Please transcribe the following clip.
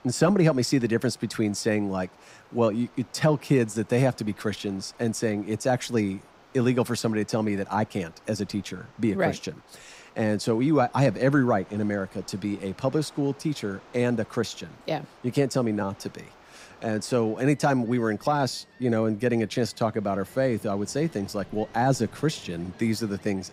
And somebody helped me see the difference between saying, like, well, you, you tell kids that they have to be Christians and saying it's actually illegal for somebody to tell me that I can't as a teacher be a right. Christian. And so you I have every right in America to be a public school teacher and a Christian. Yeah. You can't tell me not to be. And so anytime we were in class, you know, and getting a chance to talk about our faith, I would say things like, well, as a Christian, these are the things